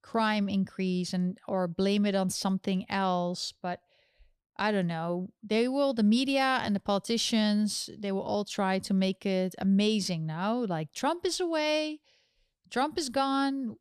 crime increase and or blame it on something else. But I don't know. They will, the media and the politicians, they will all try to make it amazing now. Like Trump is away, Trump is gone,